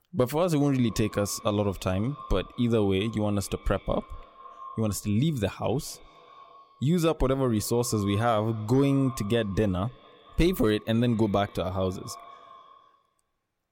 But for us, it won't really take us a lot of time. But either way, you want us to prep up, you want us to leave the house, use up whatever resources we have, going to get dinner, pay for it, and then go back to our houses.